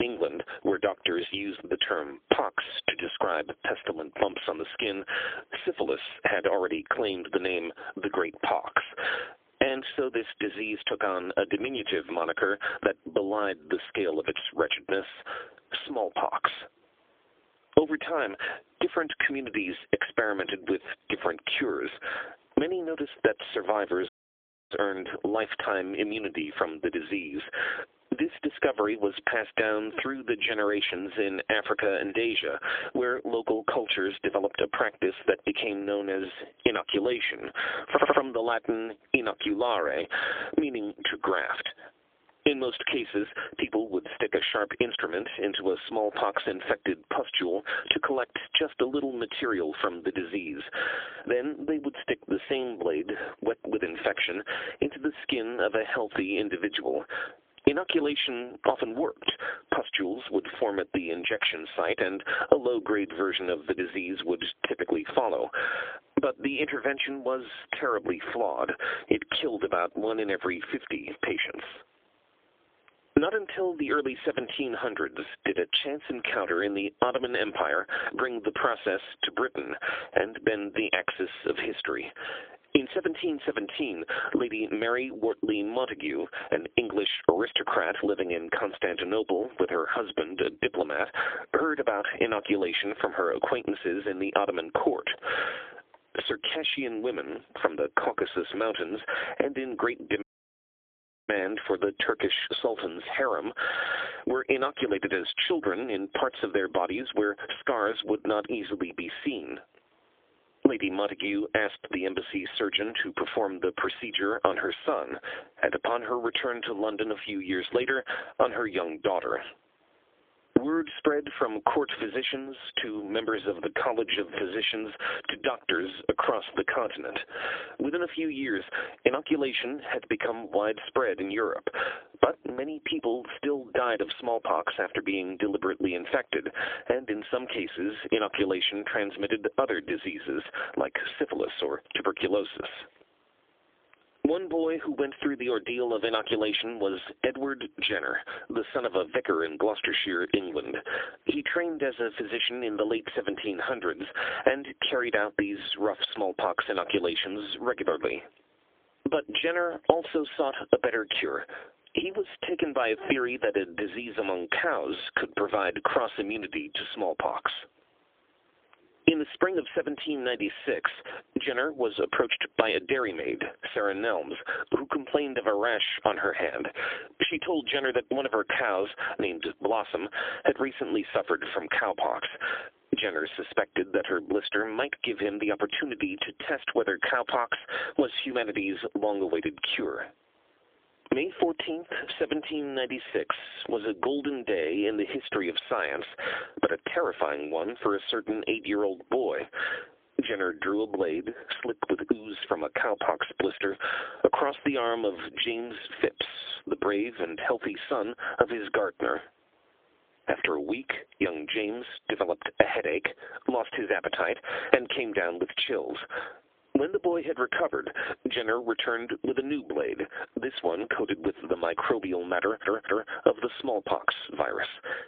England, where doctors used the term pox to describe pestilent bumps on the skin, syphilis had already claimed the name the great pox. And so this disease took on a diminutive moniker that belied the scale of its wretchedness smallpox. Over time, different communities experimented with different cures. Many noticed that survivors earned lifetime immunity from the disease. This discovery was passed down through the generations in Africa and Asia, where local cultures developed a practice that became known as inoculation, from the Latin inoculare, meaning to graft. In most cases, people would stick a sharp instrument into a smallpox infected pustule to collect just a little material from the disease. Then they would stick the same blade, wet with infection, into the skin of a healthy individual. Inoculation often worked. Pustules would form at the injection site, and a low grade version of the disease would typically follow. But the intervention was terribly flawed. It killed about one in every fifty patients. Not until the early 1700s did a chance encounter in the Ottoman Empire bring the process to Britain and bend the axis of history. In 1717, Lady Mary Wortley Montague, an English aristocrat living in Constantinople with her husband, a diplomat, heard about inoculation from her acquaintances in the Ottoman court. Circassian women from the Caucasus Mountains and in great demand for the Turkish Sultan's harem were inoculated as children in parts of their bodies where scars would not easily be seen. Lady Montague asked the embassy surgeon to perform the procedure on her son, and upon her return to London a few years later, on her young daughter. Word spread from court physicians to members of the College of Physicians to doctors across the continent. Within a few years, inoculation had become widespread in Europe. But many people still died of smallpox after being deliberately infected, and in some cases, inoculation transmitted other diseases, like syphilis or tuberculosis. One boy who went through the ordeal of inoculation was Edward Jenner, the son of a vicar in Gloucestershire, England. He trained as a physician in the late 1700s and carried out these rough smallpox inoculations regularly. But Jenner also sought a better cure. He was taken by a theory that a disease among cows could provide cross immunity to smallpox. In the spring of 1796, Jenner was approached by a dairymaid, Sarah Nelms, who complained of a rash on her hand. She told Jenner that one of her cows, named Blossom, had recently suffered from cowpox. Jenner suspected that her blister might give him the opportunity to test whether cowpox was humanity's long awaited cure. May 14th, 1796 was a golden day in the history of science, but a terrifying one for a certain 8-year-old boy. Jenner drew a blade slick with ooze from a cowpox blister across the arm of James Phipps, the brave and healthy son of his gardener. After a week, young James developed a headache, lost his appetite, and came down with chills. When the boy had recovered, Jenner returned with a new blade, this one coated with the microbial matter of the smallpox virus.